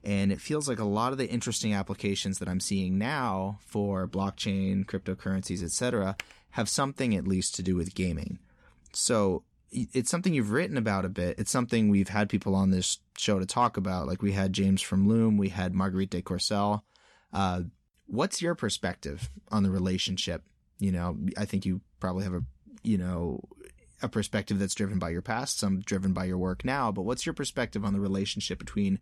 And it feels like a lot of the interesting applications that I'm seeing now for blockchain, cryptocurrencies, etc., have something at least to do with gaming. So it's something you've written about a bit it's something we've had people on this show to talk about like we had James from loom we had marguerite de Corsell. Uh, what's your perspective on the relationship you know I think you probably have a you know a perspective that's driven by your past some driven by your work now but what's your perspective on the relationship between